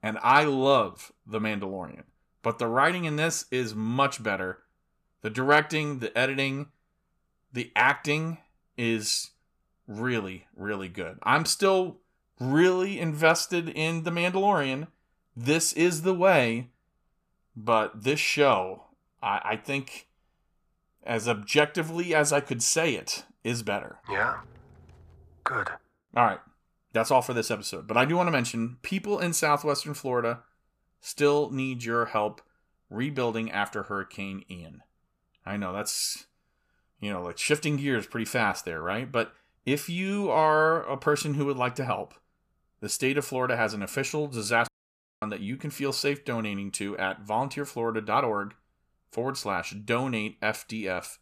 And I love The Mandalorian. But the writing in this is much better. The directing, the editing, the acting is really, really good. I'm still really invested in The Mandalorian. This is the way. But this show, I, I think, as objectively as I could say it, is better. Yeah. Good. All right. That's all for this episode. But I do want to mention people in southwestern Florida still need your help rebuilding after Hurricane Ian. I know that's, you know, like shifting gears pretty fast there, right? But if you are a person who would like to help, the state of Florida has an official disaster fund that you can feel safe donating to at volunteerflorida.org forward slash donate FDF